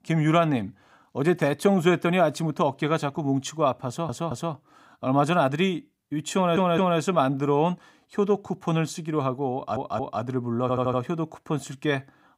김유라님, 어제 대청소 했더니 아침부터 어깨가 자꾸 뭉치고 아파서 얼마 전 아들이 유치원에서 만들어온 효도 쿠폰을 쓰기로 하고 아들을 불러 효도 쿠폰 쓸게